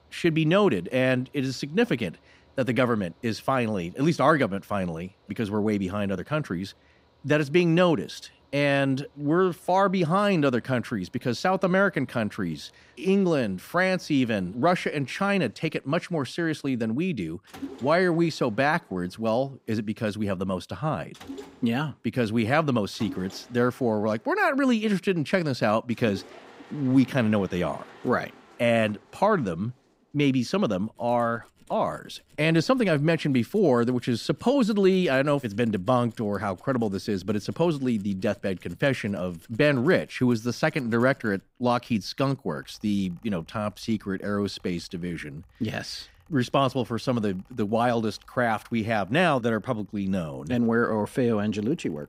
should be noted. And it is significant that the government is finally, at least our government finally, because we're way behind other countries, that it's being noticed. And we're far behind other countries because South American countries, England, France, even Russia and China take it much more seriously than we do. Why are we so backwards? Well, is it because we have the most to hide? Yeah, because we have the most secrets, therefore we're like we're not really interested in checking this out because we kind of know what they are, right? And part of them, maybe some of them, are ours. And it's something I've mentioned before, which is supposedly—I don't know if it's been debunked or how credible this is—but it's supposedly the deathbed confession of Ben Rich, who was the second director at Lockheed Skunk Works, the you know top secret aerospace division. Yes responsible for some of the, the wildest craft we have now that are publicly known and where orfeo angelucci